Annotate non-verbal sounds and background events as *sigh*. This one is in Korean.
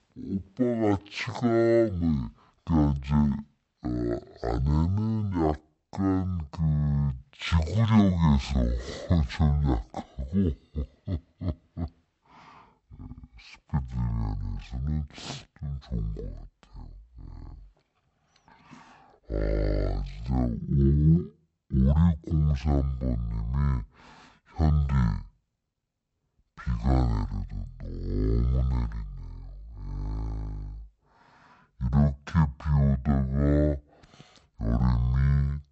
오빠 같이 가. 면그니까 뭐, 이제 어, 아내는 약간 그 지구력에서 *laughs* 좀 약하고 *laughs* 스피드 면에서는 좀 좋은 것 같아요. 네. 아 진짜 오6공3번님이 현디 비가 내려도 너무 내리네요. 네. 이렇게 비 오다가 여름이